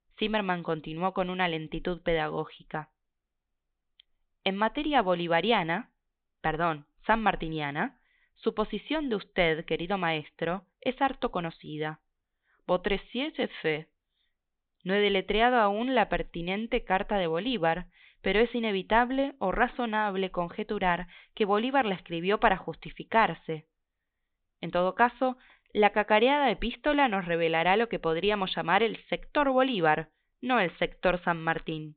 Zimmerman continuó con una lentitud pedagógica. En materia bolivariana, perdón, sanmartiniana, su posición de usted, querido maestro, es harto conocida. Botresiege fe. No he deletreado aún la pertinente carta de Bolívar, pero es inevitable o razonable conjeturar que Bolívar la escribió para justificarse. En todo caso,. La cacareada epístola nos revelará lo que podríamos llamar el sector Bolívar, no el sector San Martín.